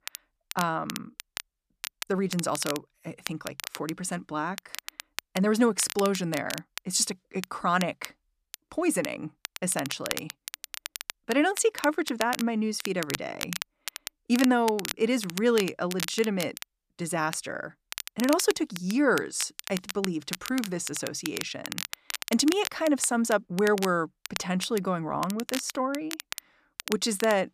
Um, the region's also, I think, like 40% black. And there was no explosion there, it's just a, a chronic poisoning. Essentially. But I don't see coverage of that in my newsfeed every day, even though it is really a legitimate disaster. And it also took years, I believe, to prove this association. And to me, it kind of sums up where we're potentially going wrong with this story, which is that